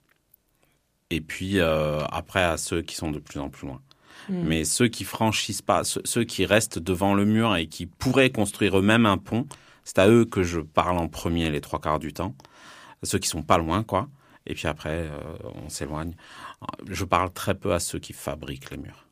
et puis euh, après à ceux qui sont de plus en plus loin Mmh. mais ceux qui franchissent pas ceux qui restent devant le mur et qui pourraient construire eux-mêmes un pont c'est à eux que je parle en premier les trois quarts du temps ceux qui sont pas loin quoi et puis après euh, on s'éloigne je parle très peu à ceux qui fabriquent les murs